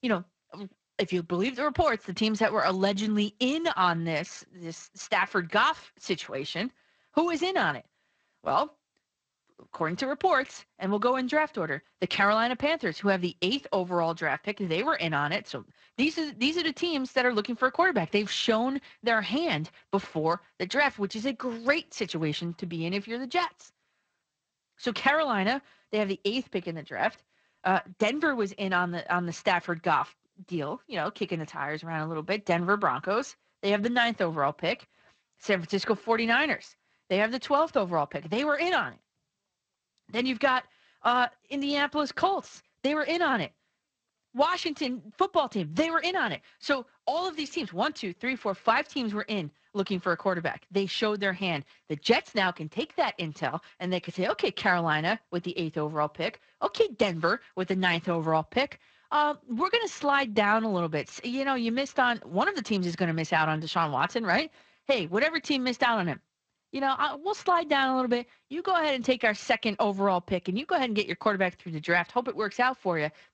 you know, if you believe the reports, the teams that were allegedly in on this this Stafford Goff situation, who is in on it? Well, According to reports, and we'll go in draft order, the Carolina Panthers, who have the eighth overall draft pick. They were in on it. So these are the these are the teams that are looking for a quarterback. They've shown their hand before the draft, which is a great situation to be in if you're the Jets. So Carolina, they have the eighth pick in the draft. Uh, Denver was in on the on the Stafford Goff deal, you know, kicking the tires around a little bit. Denver Broncos, they have the ninth overall pick. San Francisco 49ers, they have the 12th overall pick. They were in on it then you've got uh indianapolis colts they were in on it washington football team they were in on it so all of these teams one two three four five teams were in looking for a quarterback they showed their hand the jets now can take that intel and they can say okay carolina with the eighth overall pick okay denver with the ninth overall pick um uh, we're gonna slide down a little bit you know you missed on one of the teams is gonna miss out on deshaun watson right hey whatever team missed out on him you know, I, we'll slide down a little bit. You go ahead and take our second overall pick, and you go ahead and get your quarterback through the draft. Hope it works out for you.